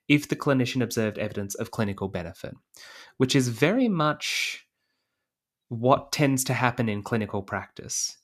if the clinician observed evidence of clinical benefit, which is very much what tends to happen in clinical practice.